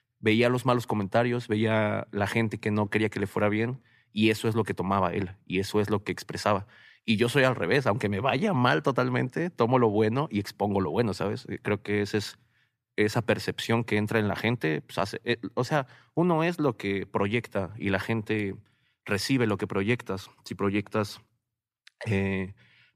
veía los malos comentarios, veía la gente que no quería que le fuera bien, y eso es lo que tomaba él, y eso es lo que expresaba. Y yo soy al revés, aunque me vaya mal totalmente, tomo lo bueno y expongo lo bueno, ¿sabes? Creo que esa es esa percepción que entra en la gente. Pues hace, eh, o sea, uno es lo que proyecta, y la gente recibe lo que proyectas. Si proyectas eh,